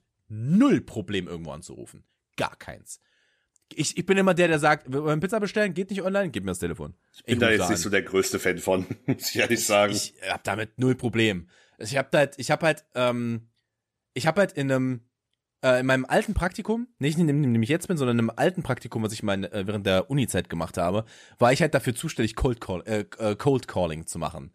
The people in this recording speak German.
null Problem, irgendwo anzurufen, gar keins. Ich, ich bin immer der, der sagt, wenn wir Pizza bestellen, geht nicht online, gib mir das Telefon. Ich bin ich da jetzt sagen. nicht so der größte Fan von, muss ich ehrlich sagen. Ich, ich habe damit null Problem. Ich habe halt, ich habe halt, ähm, ich habe halt in einem, äh, in meinem alten Praktikum, nicht in dem, in dem ich jetzt bin, sondern in einem alten Praktikum, was ich mein, äh, während der Unizeit gemacht habe, war ich halt dafür zuständig, Cold, call, äh, cold Calling zu machen.